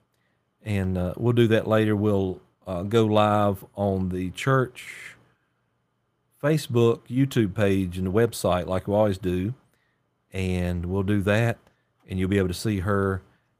and uh, we'll do that later we'll uh, go live on the church facebook youtube page and the website like we always do and we'll do that and you'll be able to see her